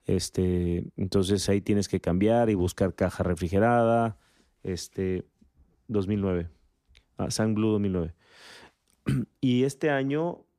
Este, entonces ahí tienes que cambiar y buscar caja refrigerada. Este, 2009. Ah, Sanglu 2009. Y este año,